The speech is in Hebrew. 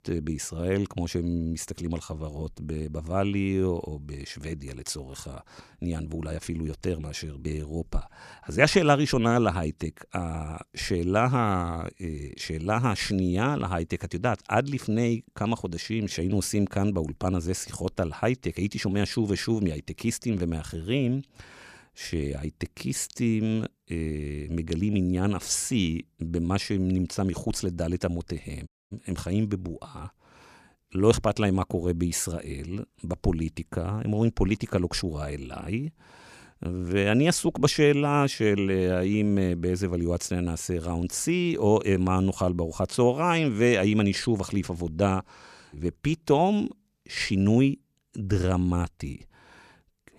בישראל, כמו שהם מסתכלים על חברות בוואלי או בשוודיה לצורך העניין, ואולי אפילו יותר מאשר באירופה. אז זו השאלה הראשונה על ההייטק. השאלה השנייה על ההייטק, את יודעת, עד לפני כמה חודשים שהיינו עושים כאן באולפן הזה שיחות על הייטק, הייתי שומע שוב ושוב מהייטקיסטים ומאחרים, שהייטקיסטים אה, מגלים עניין אפסי במה שנמצא מחוץ לדלת אמותיהם. הם חיים בבועה, לא אכפת להם מה קורה בישראל, בפוליטיקה, הם אומרים פוליטיקה לא קשורה אליי, ואני עסוק בשאלה של אה, האם אה, באיזה value הצטיין נעשה ראונד C, או אה, מה נאכל בארוחת צהריים, והאם אני שוב אחליף עבודה. ופתאום, שינוי דרמטי.